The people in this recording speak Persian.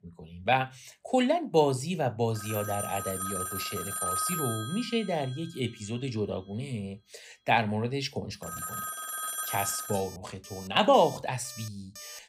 میکنیم و کلا بازی و بازی ها در ادبیات و شعر فارسی رو میشه در یک اپیزود جداگونه در موردش کنجکاوی کنیم کس با روخ تو نباخت اسبی